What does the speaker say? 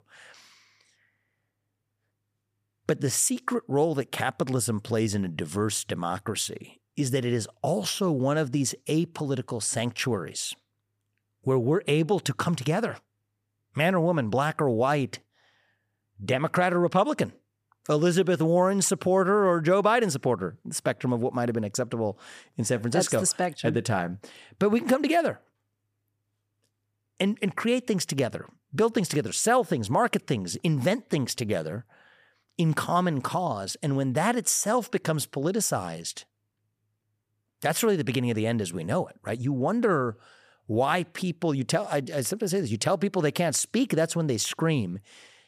But the secret role that capitalism plays in a diverse democracy. Is that it is also one of these apolitical sanctuaries where we're able to come together, man or woman, black or white, Democrat or Republican, Elizabeth Warren supporter or Joe Biden supporter, the spectrum of what might have been acceptable in San Francisco That's the at the time. But we can come together and, and create things together, build things together, sell things, market things, invent things together in common cause. And when that itself becomes politicized, that's really the beginning of the end as we know it right you wonder why people you tell I, I sometimes say this you tell people they can't speak that's when they scream